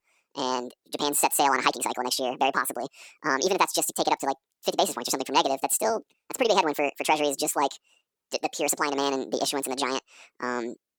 And Japan sets sail on a hiking cycle next year, very possibly. Um, even if that's just to take it up to like 50 basis points or something from negative that's still that's a pretty big headwind for for treasuries just like the pure supply and demand and the issuance and the giant um,